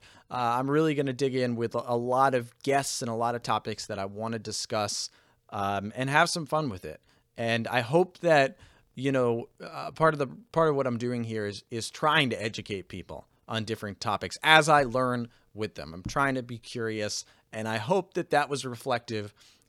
Uh, I'm really gonna dig in with a lot of guests and a lot of topics that I want to discuss um, and have some fun with it. And I hope that you know uh, part, of the, part of what I'm doing here is, is trying to educate people. On different topics as I learn with them, I'm trying to be curious, and I hope that that was reflective